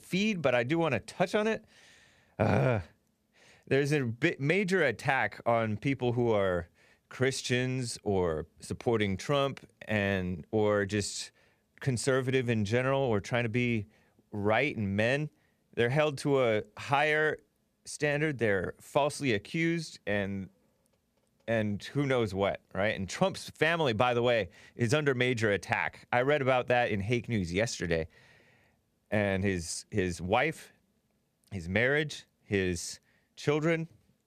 feed, but I do want to touch on it. Uh, there's a bi- major attack on people who are Christians or supporting Trump and or just conservative in general or trying to be right and men. They're held to a higher standard. They're falsely accused and. And who knows what, right? And Trump's family, by the way, is under major attack. I read about that in Hague News yesterday. And his, his wife, his marriage, his children,